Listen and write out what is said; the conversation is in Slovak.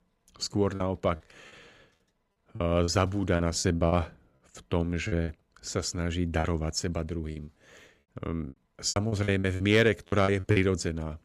skôr naopak zabúda na seba v tom, že sa snaží darovať seba druhým. Samozrejme v miere, ktorá je prirodzená,